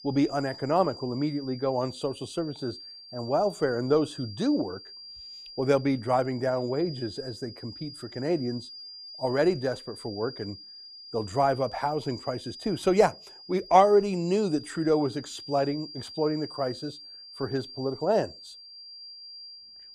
will be uneconomic, will immediately go on social services and welfare. And those who do work, well, they'll be driving down wages as they compete for Canadians already desperate for work, and they'll drive up housing prices too. So, yeah, we already knew that Trudeau was exploiting the crisis. For his political ends.